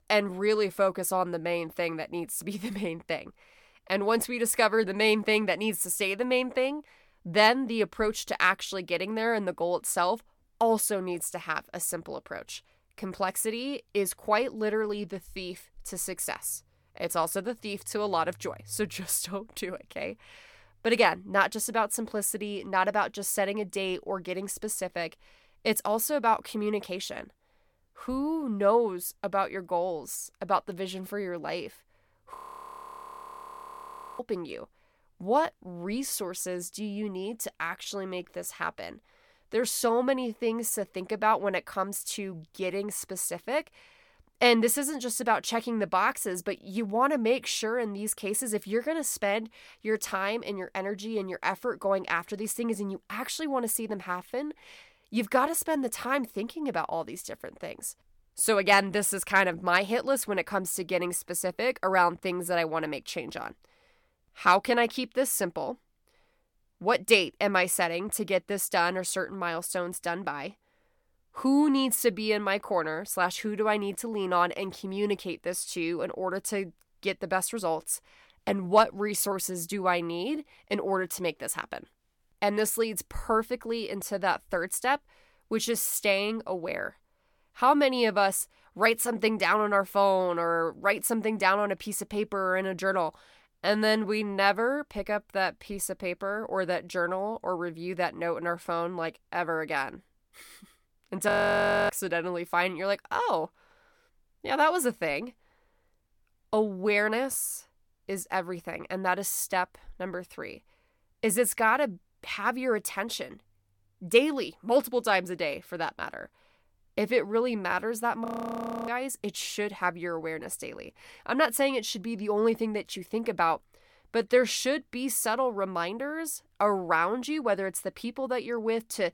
and really focus on the main thing that needs to be the main thing. And once we discover the main thing that needs to say the main thing. Then the approach to actually getting there and the goal itself also needs to have a simple approach. Complexity is quite literally the thief to success. It's also the thief to a lot of joy. So just don't do it, okay? But again, not just about simplicity, not about just setting a date or getting specific. It's also about communication. Who knows about your goals, about the vision for your life? Who helping you? What resources do you need to actually make this happen? There's so many things to think about when it comes to getting specific. And this isn't just about checking the boxes, but you want to make sure in these cases if you're going to spend your time and your energy and your effort going after these things and you actually want to see them happen, you've got to spend the time thinking about all these different things. So again, this is kind of my hit list when it comes to getting specific around things that I want to make change on how can i keep this simple what date am i setting to get this done or certain milestones done by who needs to be in my corner slash who do i need to lean on and communicate this to in order to get the best results and what resources do i need in order to make this happen and this leads perfectly into that third step which is staying aware how many of us write something down on our phone or write something down on a piece of paper or in a journal and then we never pick up that piece of paper or that journal or review that note in our phone like ever again until accidentally find it you're like oh yeah that was a thing awareness is everything and that is step number 3 is it's got to have your attention daily multiple times a day for that matter if it really matters that much guys, it should have your awareness daily. I'm not saying it should be the only thing that you think about, but there should be subtle reminders around you, whether it's the people that you're with to